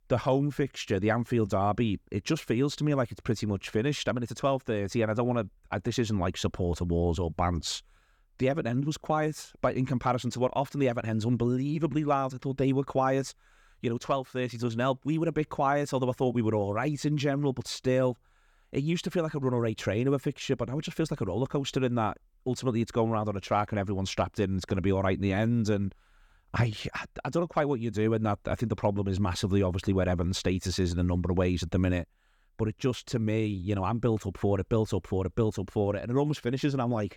the home fixture, the Anfield derby, it just feels to me like it's pretty much finished. I mean, it's a twelve thirty, and I don't want to. This isn't like supporter wars or bants, The Everton end was quiet, but in comparison to what often the Everton ends unbelievably loud, I thought they were quiet. You know, twelve thirty doesn't help. We were a bit quiet, although I thought we were alright in general. But still. It used to feel like a runaway train of a fixture, but now it just feels like a roller coaster in that ultimately it's going around on a track and everyone's strapped in and it's going to be all right in the end. And I I, I don't know quite what you're doing that. I, I think the problem is massively, obviously, where Evan's status is in a number of ways at the minute. But it just, to me, you know, I'm built up for it, built up for it, built up for it. And it almost finishes and I'm